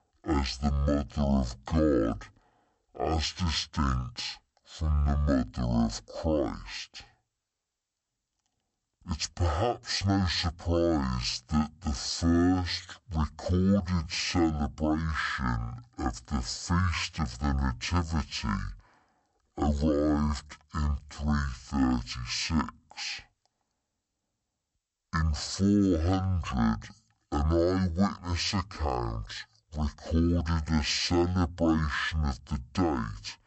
as the mother of God. As distinct from the Mother of Christ. It's perhaps no surprise that the first recorded celebration of the Feast of the Nativity arrived in 336. In 400, an eyewitness account recorded a celebration of the date